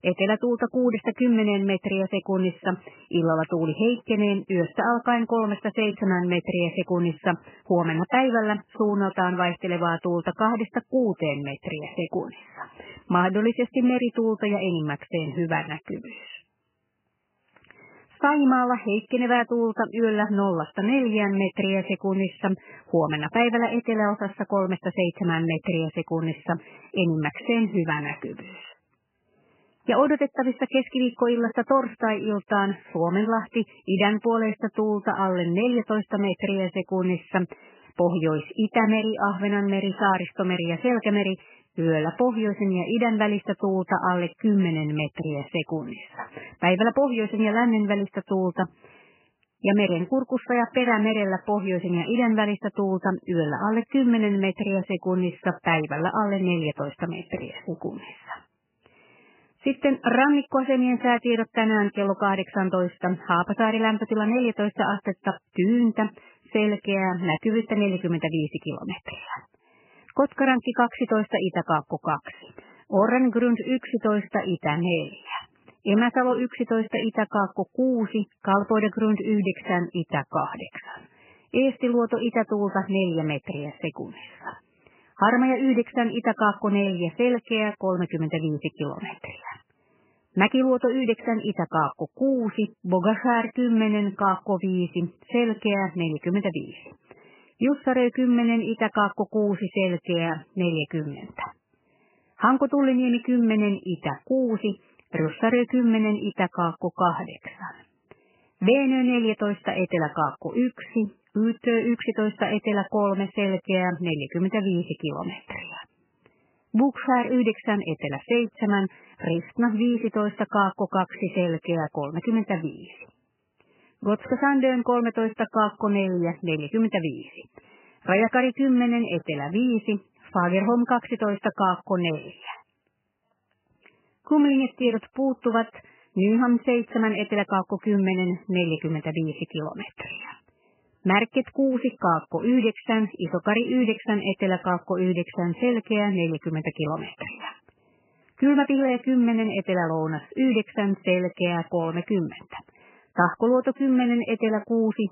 etelätuulta 6-10 metriä sekunnissa, illalla tuuli heikkenee yöstä alkaen 3-7 metriä sekunnissa, huomenna päivällä suunnaltaan vaihtelevaa tuulta 2-6 metriä sekunnissa, mahdollisesti merituulta ja enimmäkseen hyvä näkyvyys. Saimaalla heikkenevää tuulta yöllä 0–4 metriä sekunnissa, huomenna päivällä eteläosassa 3–7 metriä sekunnissa, enimmäkseen hyvä näkyvyys. Ja odotettavissa keskiviikkoillasta torstai-iltaan Suomenlahti idänpuoleista tuulta alle 14 metriä sekunnissa, Pohjois-Itämeri, Ahvenanmeri, Saaristomeri ja Selkämeri yöllä pohjoisen ja idän välistä tuulta alle 10 metriä sekunnissa. Päivällä pohjoisen ja lännen välistä tuulta ja meren kurkussa ja perämerellä pohjoisen ja idän välistä tuulta yöllä alle 10 metriä sekunnissa, päivällä alle 14 metriä sekunnissa. Sitten rannikkoasemien säätiedot tänään kello 18. Haapasaari lämpötila 14 astetta, tyyntä, selkeää, näkyvyyttä 45 kilometriä. Kotkarankki 12, Itäkaakko 2. Grund 11, Itä 4. Emäsalo 11, Itäkaakko 6. Kalpoidegrund 9, Itä 8. Eesti luoto Itätuulta 4 metriä sekunnissa. Harmaja 9, itä 4, selkeä 35 kilometriä. Mäkiluoto 9, Itä-Kaakko 6, Bogashär 10, Kaakko 5, selkeä 45. Jussarö 10, itä 6, selkeä 40. Hankotulliniemi 10, itä 6, Jussarey 10, itäkaakko 8. Veenö 14, etelä 1. Ytö 11 etelä 3 selkeä 45 kilometriä. Buxhär 9 etelä 7. Ristna 15 kaakko 2 selkeä 35. Gottskasandön 13 kaakko 4 45. Rajakari 10 etelä 5. Fagerholm 12 kaakko 4. tiedot puuttuvat. Nyham 7 etelä kaakko 10 45 kilometriä. Märket 6, Kaakko 9, Isokari 9, Etelä-Kaakko 9, Selkeä 40 km. Kylmäpihlaja 10, Etelä-Lounas 9, Selkeä 30. Tahkoluoto 10, Etelä 6,